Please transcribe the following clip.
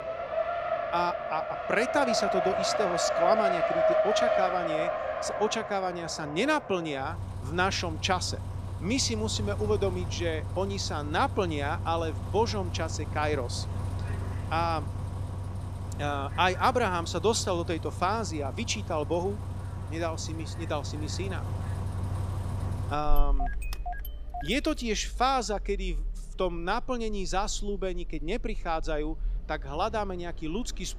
a, a pretaví sa to do istého sklamania, kedy tie očakávania, očakávania sa nenaplnia v našom čase. My si musíme uvedomiť, že oni sa naplnia, ale v Božom čase a, a Aj Abraham sa dostal do tejto fázy a vyčítal Bohu, nedal si mi syna. Je to tiež fáza, kedy v tom naplnení zaslúbení, keď neprichádzajú, tak hľadáme nejaký ľudský